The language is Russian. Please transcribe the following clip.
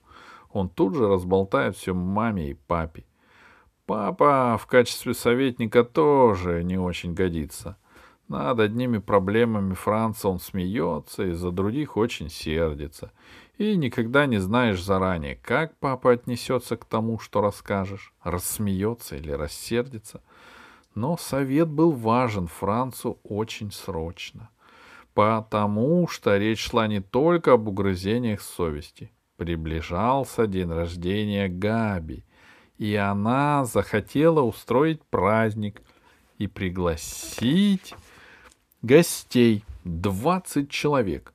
Он тут же разболтает все маме и папе. «Папа в качестве советника тоже не очень годится». Над одними проблемами Франца он смеется и за других очень сердится. И никогда не знаешь заранее, как папа отнесется к тому, что расскажешь, рассмеется или рассердится. Но совет был важен Францу очень срочно. Потому что речь шла не только об угрызениях совести. Приближался день рождения Габи, и она захотела устроить праздник и пригласить гостей, 20 человек.